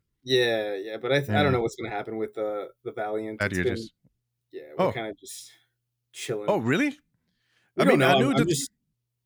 but I th- yeah. I don't know what's going to happen with the the Valiant. Gladiators, been, yeah, we're oh. kind of just chilling. Oh really? We I don't mean, know. I knew